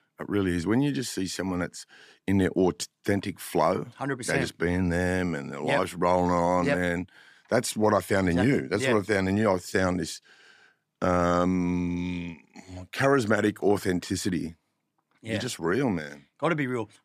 it really is. When you just see someone that's in their authentic flow, hundred percent, they just being them and their yep. lives rolling on. Yep. And that's what I found exactly. in you. That's yeah. what I found in you. I found this. Um, charismatic authenticity. Yeah. You're just real, man. Got to be real.